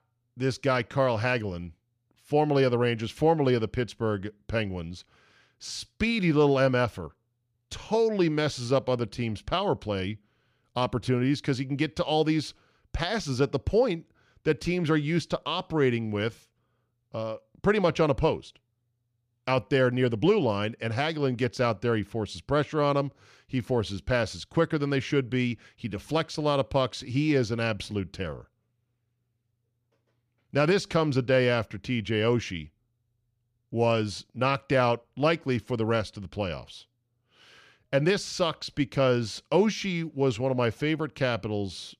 this guy, Carl Hagelin, formerly of the Rangers, formerly of the Pittsburgh Penguins, speedy little MFer. Totally messes up other teams' power play opportunities because he can get to all these passes at the point that teams are used to operating with, uh, pretty much on a post out there near the blue line. And Hagelin gets out there; he forces pressure on him. He forces passes quicker than they should be. He deflects a lot of pucks. He is an absolute terror. Now this comes a day after T.J. Oshie was knocked out, likely for the rest of the playoffs. And this sucks because Oshi was one of my favorite capitals